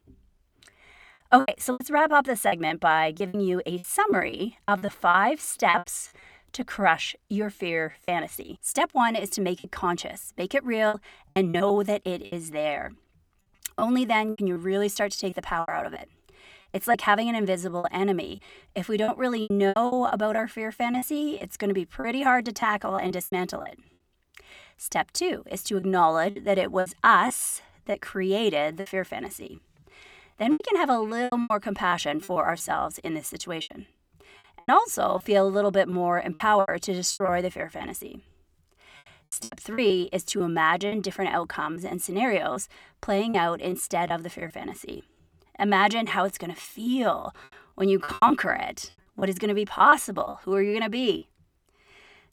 Okay, so let's wrap up this segment by giving you a summary of the five steps to crush your fear fantasy. Step one is to make it conscious, make it real, and know that it is there. Only then can you really start to take the power out of it. It's like having an invisible enemy. If we don't really know about our fear fantasy, it's going to be pretty hard to tackle and dismantle it. Step two is to acknowledge that it was us that created the fear fantasy. Then we can have a little more compassion for ourselves in this situation and also feel a little bit more empowered to destroy the fear fantasy. Step three is to imagine different outcomes and scenarios playing out instead of the fear fantasy. Imagine how it's going to feel when you conquer it. What is going to be possible? Who are you going to be?